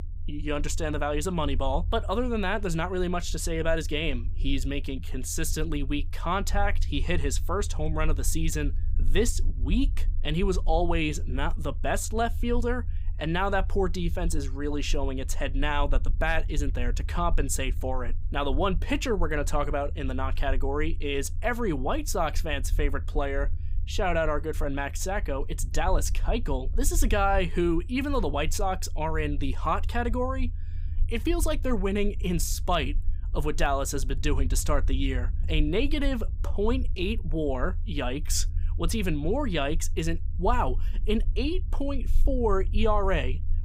You understand the values of Moneyball. But other than that, there's not really much to say about his game. He's making consistently weak contact. He hit his first home run of the season this week, and he was always not the best left fielder. And now that poor defense is really showing its head now that the bat isn't there to compensate for it. Now, the one pitcher we're going to talk about in the not category is every White Sox fan's favorite player. Shout out our good friend Max Sacco. It's Dallas Keuchel. This is a guy who, even though the White Sox are in the hot category, it feels like they're winning in spite of what Dallas has been doing to start the year. A negative .8 war. Yikes. What's even more yikes is an, wow, an 8.4 ERA